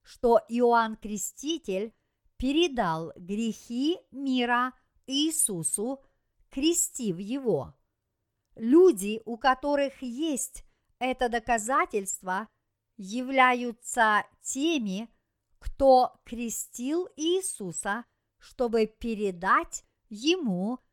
что Иоанн Креститель передал грехи мира Иисусу, крестив его. Люди, у которых есть это доказательство, являются теми, кто крестил Иисуса, чтобы передать ему